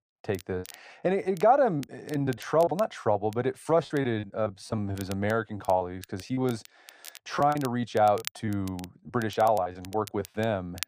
take this? And it, it got him into trouble not trouble, but it frustrated uh, some of his American colleagues because he was trying to reach out to British allies and work with them